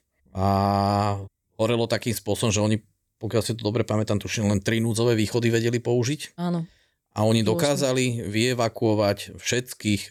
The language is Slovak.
a horelo takým spôsobom, že oni, pokiaľ si to dobre pamätám, tušili len tri núdzové východy vedeli použiť. Áno. A oni to dokázali vyevakuovať všetkých